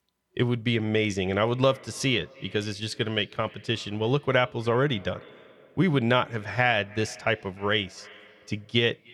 It would be amazing and I would love to see it because it's just going to make competition. Well, look what Apple's already done. We would not have had this type of race to get